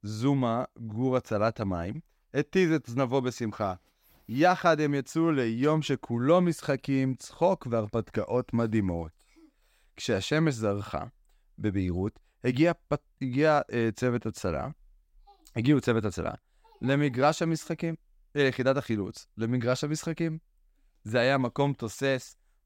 זומה, גור הצלת המים, הטיז את זנבו בשמחה. יחד הם יצאו ליום שכולו משחקים צחוק והרפתקאות מדהימות. כשהשמש זרחה בבהירות, הגיע, פ... הגיע äh, צוות הצלה. הגיעו צוות הצלה. למגרש המשחקים, ליחידת החילוץ, למגרש המשחקים. זה היה מקום תוסס,